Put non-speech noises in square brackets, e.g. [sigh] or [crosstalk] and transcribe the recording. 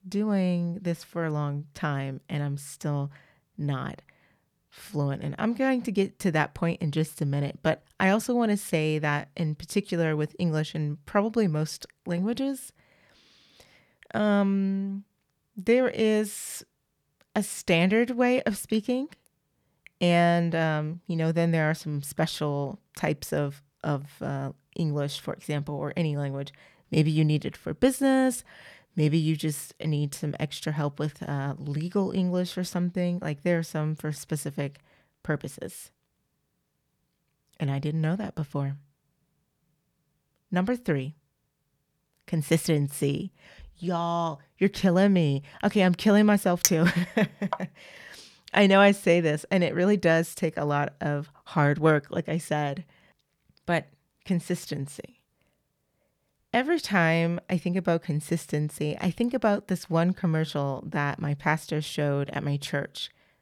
doing this for a long time and I'm still not. Fluent, and I'm going to get to that point in just a minute. But I also want to say that, in particular, with English and probably most languages, um, there is a standard way of speaking, and um, you know, then there are some special types of of uh, English, for example, or any language. Maybe you need it for business. Maybe you just need some extra help with uh, legal English or something. Like there are some for specific purposes. And I didn't know that before. Number three, consistency. Y'all, you're killing me. Okay, I'm killing myself too. [laughs] I know I say this, and it really does take a lot of hard work, like I said, but consistency every time i think about consistency i think about this one commercial that my pastor showed at my church